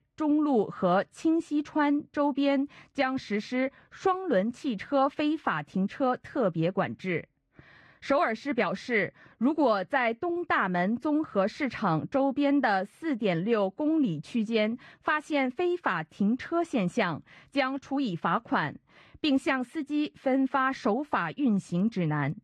中路和清溪川周边将实施双轮汽车非法停车特别管制。首尔市表示，如果在东大门综合市场周边的四点六公里区间发现非法停车现象，将处以罚款，并向司机分发守法运行指南